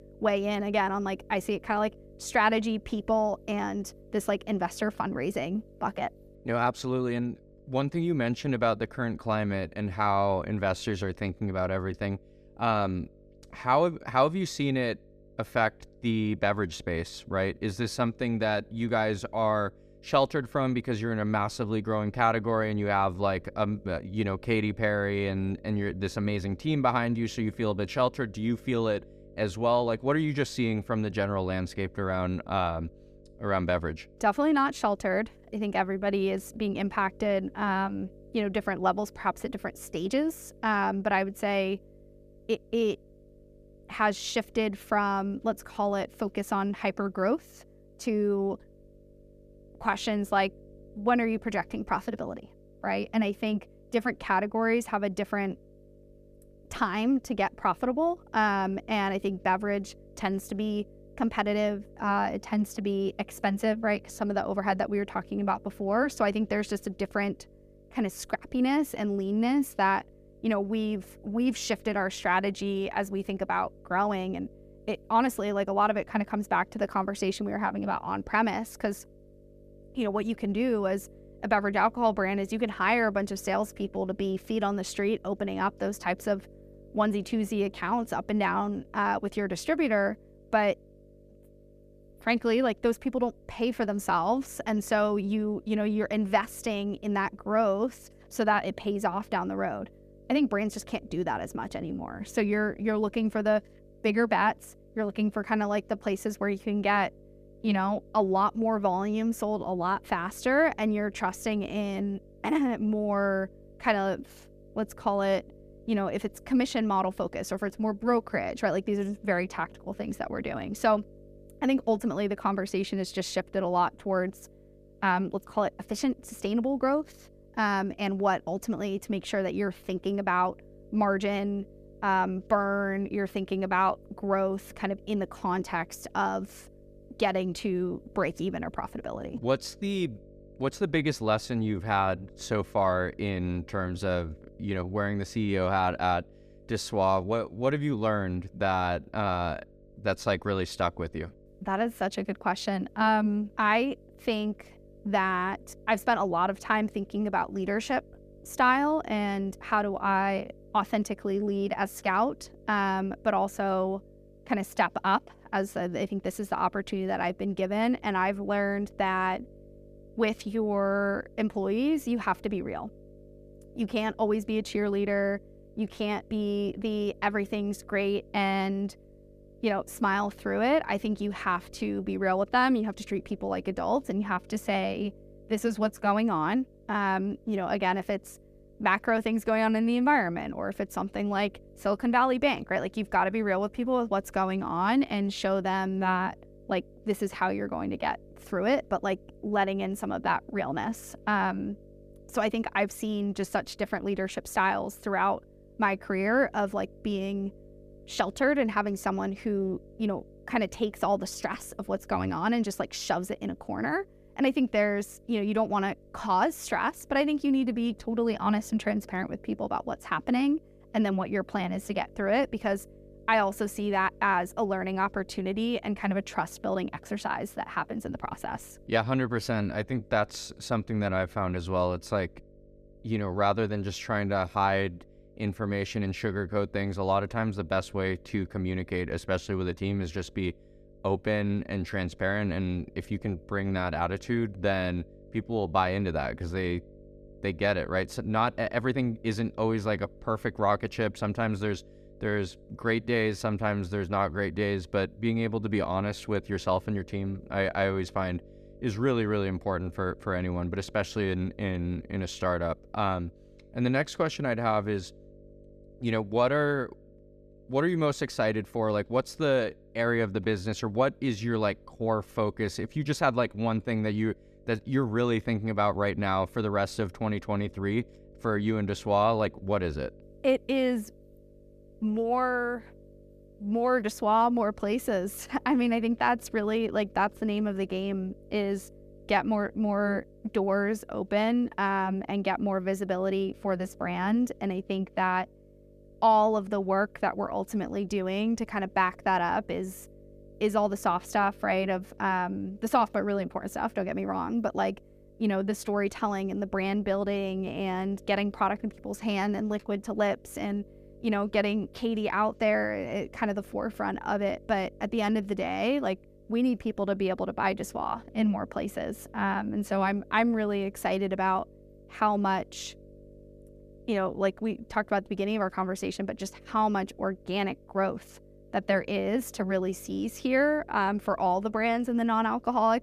weigh in again on like I see it kind of like strategy people and this like investor fundraising bucket. No absolutely and one thing you mentioned about the current climate and how investors are thinking about everything um, how have, how have you seen it? affect the beverage space right is this something that you guys are sheltered from because you're in a massively growing category and you have like um uh, you know Katie Perry and and you're this amazing team behind you so you feel a bit sheltered do you feel it as well like what are you just seeing from the general landscape around um, around beverage definitely not sheltered I think everybody is being impacted um you know different levels perhaps at different stages um, but I would say it it has shifted from let's call it focus on hyper growth to questions like, when are you projecting profitability? Right. And I think different categories have a different time to get profitable. Um, and I think beverage tends to be competitive, uh, it tends to be expensive, right? Cause some of the overhead that we were talking about before. So I think there's just a different kind of scrappiness and leanness that. You know we've we've shifted our strategy as we think about growing. and it honestly, like a lot of it kind of comes back to the conversation we were having about on premise because you know what you can do as a beverage alcohol brand is you can hire a bunch of salespeople to be feet on the street opening up those types of one Z accounts up and down uh, with your distributor. But frankly, like those people don't pay for themselves. and so you you know you're investing in that growth so that it pays off down the road. I think brands just can't do that as much anymore. So you're you're looking for the bigger bets. You're looking for kind of like the places where you can get, you know, a lot more volume sold a lot faster, and you're trusting in a more kind of let's call it, you know, if it's commission model focus or if it's more brokerage, right? Like these are just very tactical things that we're doing. So I think ultimately the conversation has just shifted a lot towards, um, let's call it, efficient sustainable growth. Um, and what ultimately to make sure that you're thinking about margin um, burn, you're thinking about growth, kind of in the context of getting to break even or profitability. What's the what's the biggest lesson you've had so far in terms of you know wearing the CEO hat at Deswaw? What what have you learned that uh, that's like really stuck with you? That is such a good question. Um, I think that i've spent a lot of time thinking about leadership style and how do i authentically lead as scout um, but also kind of step up as i think this is the opportunity that i've been given and i've learned that with your employees you have to be real you can't always be a cheerleader you can't be the everything's great and you know, smile through it. I think you have to be real with them. You have to treat people like adults and you have to say, this is what's going on. Um, you know, again, if it's macro things going on in the environment or if it's something like Silicon Valley Bank, right? Like you've got to be real with people with what's going on and show them that, like, this is how you're going to get through it, but like letting in some of that realness. Um, so I think I've seen just such different leadership styles throughout my career of like being. Sheltered and having someone who, you know, kind of takes all the stress of what's going on and just like shoves it in a corner. And I think there's, you know, you don't want to cause stress, but I think you need to be totally honest and transparent with people about what's happening and then what your plan is to get through it. Because I also see that as a learning opportunity and kind of a trust building exercise that happens in the process. Yeah, 100%. I think that's something that I've found as well. It's like, you know, rather than just trying to hide information and sugarcoat things, a lot of times the best way to communicate, especially with a team is just be open and transparent. And if you can bring that attitude, then people will buy into that because they, they get it right. So not everything isn't always like a perfect rocket ship. Sometimes there's, there's great days, sometimes there's not great days. But being able to be honest with yourself and your team, I, I always find is really, really important for, for anyone, but especially in in in a startup. Um, and the next question I'd have is, you know, what are, what are you most excited for? Like, what's the area of the business or what is your like core focus? If you just had like one thing that you, that you're really thinking about right now for the rest of 2023 for you and DeSwa, like, what is it? It is more, more DeSwa, more places. I mean, I think that's really like, that's the name of the game is get more, more doors open, um, and get more visibility for this brand. And I think that all of the work that we're ultimately doing to kind of back that up is is all the soft stuff right of um the soft but really important stuff don't get me wrong but like you know the storytelling and the brand building and getting product in people's hand and liquid to lips and you know getting katie out there at kind of the forefront of it but at the end of the day like we need people to be able to buy jiswa in more places um and so i'm i'm really excited about how much you know like we talked about at the beginning of our conversation but just how much organic growth that there is to really seize here um, for all the brands in the